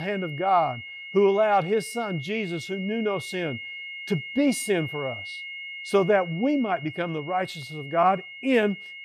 hand of God who allowed his son Jesus who knew no sin to be sin for us. So that we might become the righteousness of God in